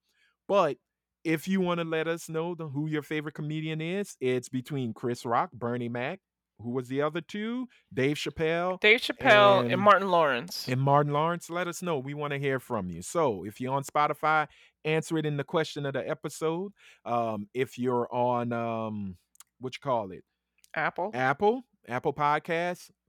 but if you want to let us know the, who your favorite comedian is, it's between Chris Rock, Bernie Mac, who was the other two, Dave Chappelle, Dave Chappelle, and, and Martin Lawrence. And Martin Lawrence, let us know. We want to hear from you. So if you're on Spotify, answer it in the question of the episode um if you're on um what you call it apple apple apple podcast